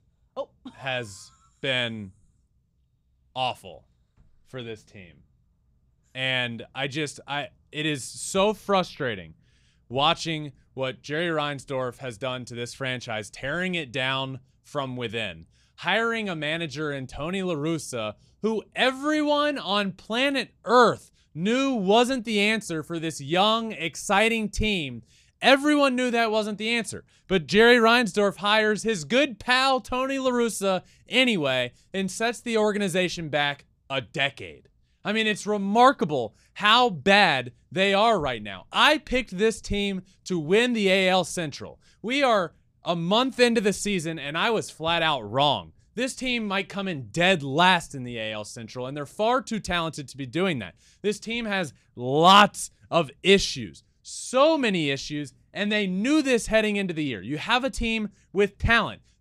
oh. has been awful for this team and i just i it is so frustrating watching what jerry reinsdorf has done to this franchise tearing it down from within Hiring a manager in Tony LaRussa, who everyone on planet Earth knew wasn't the answer for this young, exciting team. Everyone knew that wasn't the answer. But Jerry Reinsdorf hires his good pal, Tony LaRussa, anyway, and sets the organization back a decade. I mean, it's remarkable how bad they are right now. I picked this team to win the AL Central. We are. A month into the season, and I was flat out wrong. This team might come in dead last in the AL Central, and they're far too talented to be doing that. This team has lots of issues, so many issues, and they knew this heading into the year. You have a team with talent,